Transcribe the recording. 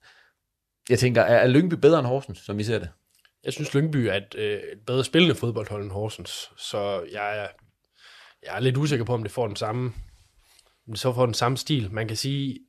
Jeg tænker, er Lyngby bedre end Horsens, som vi ser det? Jeg synes, Lyngby er et, et bedre spillende fodboldhold end Horsens, så jeg er, jeg er lidt usikker på, om det får den samme... Om det så får den samme stil. Man kan sige